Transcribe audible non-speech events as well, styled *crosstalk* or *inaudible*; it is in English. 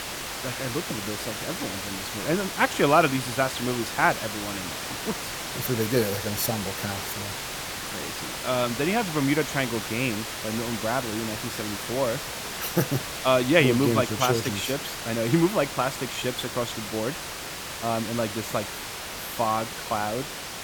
like I look into this like everyone's in this movie, and then, actually a lot of these disaster movies had everyone in them. *laughs* yeah, so they did it like an ensemble cast, yeah. Crazy. Um, then you have the Bermuda Triangle game by Milton Bradley in nineteen seventy four. Yeah, board you move like plastic children. ships. I know you move like plastic ships across the board, um, in like this like f- fog cloud.